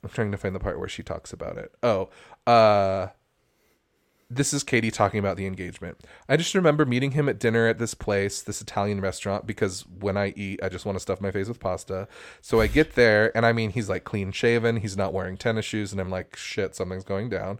i'm trying to find the part where she talks about it oh uh this is Katie talking about the engagement. I just remember meeting him at dinner at this place, this Italian restaurant, because when I eat, I just want to stuff my face with pasta. So I get there, and I mean, he's like clean shaven, he's not wearing tennis shoes, and I'm like, shit, something's going down.